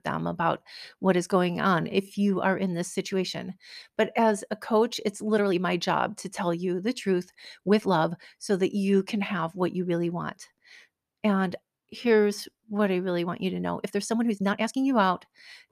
them about what is going on if you are in this situation but as a coach it's literally my job to tell you the truth with love so that you can have what you really want and Here's what I really want you to know. If there's someone who's not asking you out,